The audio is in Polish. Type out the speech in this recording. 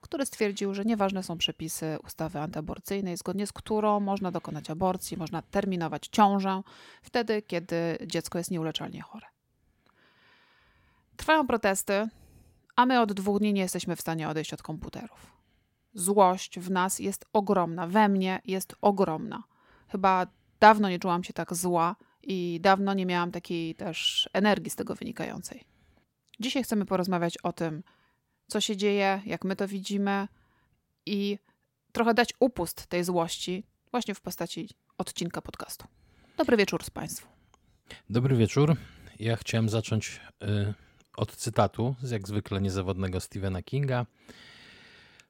który stwierdził, że nieważne są przepisy ustawy antyaborcyjnej, zgodnie z którą można dokonać aborcji, można terminować ciążę wtedy, kiedy dziecko jest nieuleczalnie chore. Trwają protesty. A my od dwóch dni nie jesteśmy w stanie odejść od komputerów. Złość w nas jest ogromna, we mnie jest ogromna. Chyba dawno nie czułam się tak zła i dawno nie miałam takiej też energii z tego wynikającej. Dzisiaj chcemy porozmawiać o tym, co się dzieje, jak my to widzimy i trochę dać upust tej złości, właśnie w postaci odcinka podcastu. Dobry wieczór z Państwem. Dobry wieczór. Ja chciałem zacząć. Y- od cytatu z jak zwykle niezawodnego Stevena Kinga: